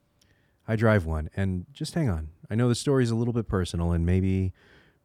I drive one, and just hang on. I know the story is a little bit personal and maybe